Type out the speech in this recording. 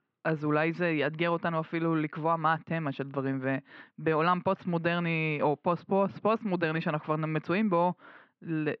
אז אולי זה יאתגר אותנו אפילו לקבוע מה התמה של דברים, ובעולם פוסט-מודרני, או פוסט-פוסט-מודרני פוסט שאנחנו כבר מצויים בו, ל-